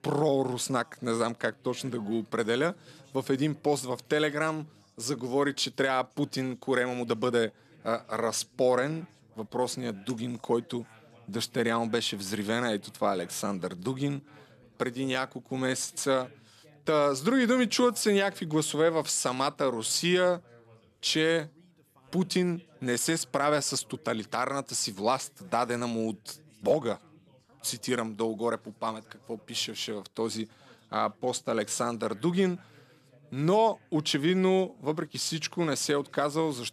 проруснак, не знам как точно да го определя, в един пост в Телеграм заговори, че трябва Путин корема му да бъде а, разпорен. Въпросният Дугин, който дъщеря му беше взривена ето това Александър Дугин преди няколко месеца. С други думи, чуват се някакви гласове в самата Русия, че Путин не се справя с тоталитарната си власт, дадена му от Бога. Цитирам долу горе по памет какво пишеше в този а, пост Александър Дугин. Но очевидно, въпреки всичко, не се е отказал,